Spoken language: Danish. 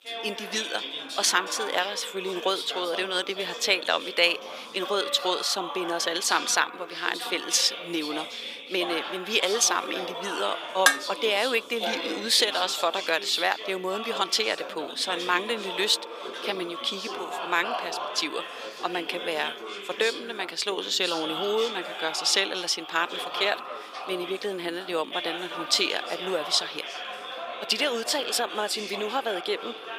Individer Og samtidig er der selvfølgelig en rød tråd, og det er jo noget af det, vi har talt om i dag. En rød tråd, som binder os alle sammen sammen, hvor vi har en fælles nævner. Men, men vi er alle sammen individer, og, og det er jo ikke det, livet udsætter os for, der gør det svært. Det er jo måden, vi håndterer det på. Så en manglende lyst kan man jo kigge på fra mange perspektiver. Og man kan være fordømmende, man kan slå sig selv oven i hovedet, man kan gøre sig selv eller sin partner forkert. Men i virkeligheden handler det jo om, hvordan man håndterer, at nu er vi så her. Og de der udtalelser, Martin, vi nu har været igennem,